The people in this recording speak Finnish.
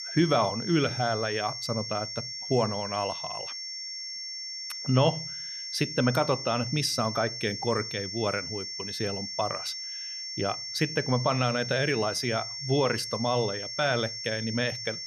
hyvä on ylhäällä ja sanotaan, että huono on alhaalla. No sitten me katsotaan, että missä on kaikkein korkein vuoren huippu, niin siellä on paras. Ja sitten kun me pannaan näitä erilaisia vuoristomalleja päällekkäin, niin me ehkä